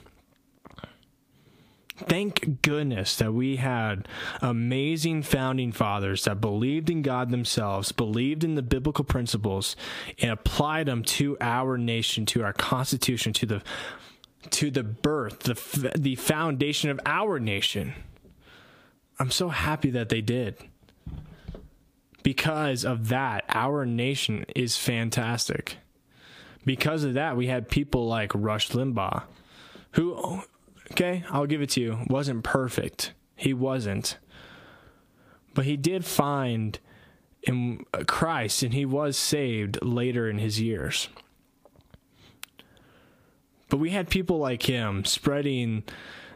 Thank goodness that we had amazing founding fathers that believed in God themselves believed in the biblical principles and applied them to our nation to our constitution to the to the birth the, the foundation of our nation I'm so happy that they did because of that our nation is fantastic because of that we had people like Rush Limbaugh who Okay, I'll give it to you. wasn't perfect. He wasn't. But he did find in Christ, and he was saved later in his years. But we had people like him spreading